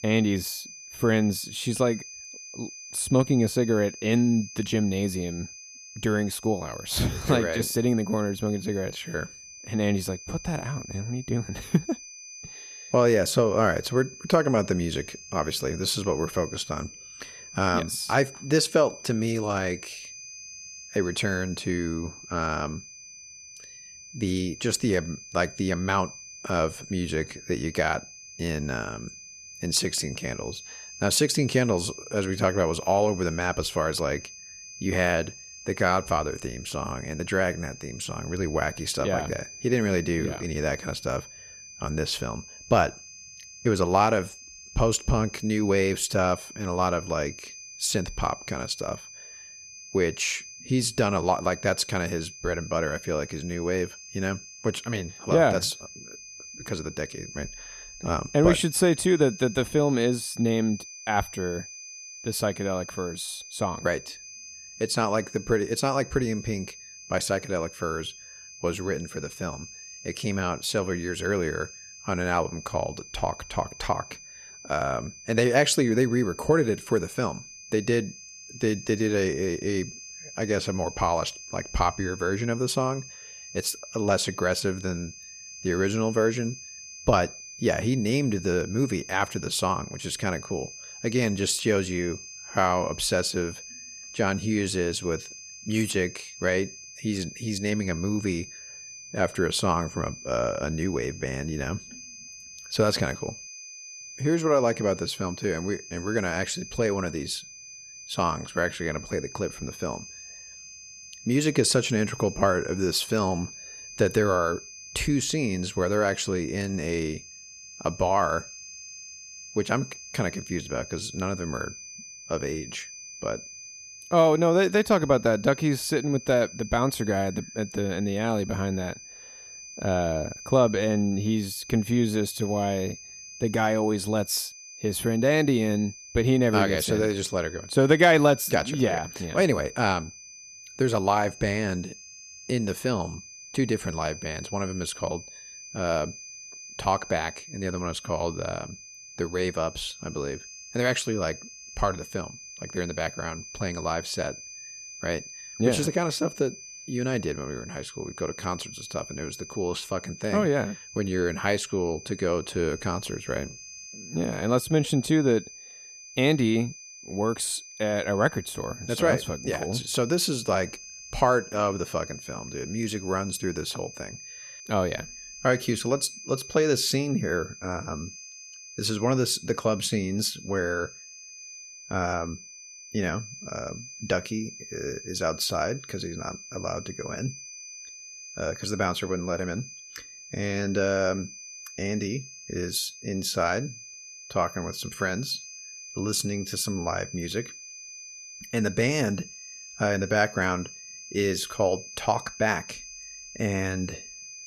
Andy's friends, she's like smoking a cigarette in the gymnasium during school hours, like right. just sitting in the corner smoking cigarettes. Sure. And Andy's like, "Put that out, man! What are you doing?" Well, yeah. So, all right. So, we're, we're talking about the music, obviously. This is what we're focused on. Um, yes. I this felt to me like a return to um, the just the um, like the amount of music that you got in um, in Sixteen Candles. Now, Sixteen Candles, as we talked about, was all over the map as far as like you had the Godfather theme song and the Dragnet theme song, really wacky stuff yeah. like that. He didn't really do yeah. any of that kind of stuff on this film but it was a lot of post punk new wave stuff and a lot of like synth pop kind of stuff which he's done a lot like that's kind of his bread and butter i feel like his new wave you know which i mean hello, yeah. that's because of the decade right um, and but, we should say too that the the film is named after the psychedelic furs song right it's not like the pretty it's not like pretty in pink by psychedelic furs was written for the film it came out several years earlier on an album called Talk Talk Talk. Um and they actually they re-recorded it for the film. They did they, they did a, a a I guess a more polished like poppier version of the song. It's less aggressive than the original version, but yeah, he named the movie after the song, which is kind of cool. Again, just shows you how obsessive John Hughes is with music, right? He's he's naming a movie after a song from a, a, a new wave band, you know. So that's kind of cool. Here's what I like about this film too, and we and we're gonna actually play one of these songs. We're actually gonna play the clip from the film. Music is such an integral part of this film that there are two scenes where they're actually in a a bar, which I'm c- kind of confused about because none of them are of age. But oh no, they they talk about that. Ducky's sitting with that the bouncer guy at the, at the in the alley behind that uh club and he's confused as to why the guy always lets his friend andy in but he never okay gets so in. they just let her go inside. so the guy lets gotcha yeah, yeah. yeah. Well, anyway um there's a live band in the film two different live bands one of them is called uh talk back and the other one is called um, the rave ups i believe and they're actually like part of the film like they're in the background playing a live set right which yeah. is the kind of stuff that you and I did when we were in high school. We'd go to concerts and stuff, and it was the coolest fucking thing. Oh yeah. When you're in high school to go to concerts, right? Yeah. And let's mention too that Andy works at a record store. That's so right. That's fucking yeah. cool. So this is like part of the fucking film, dude. Music runs through this whole thing. Oh yeah. All right, Q. So let's let's play this scene here. Um this is one of the the club scenes where um you know, uh, Ducky is outside because he's not allowed to go in because uh, the bouncer wouldn't let him in. And um, Andy is inside talking with some friends, listening to some live music. And the band uh, in the background is called Talk Back. And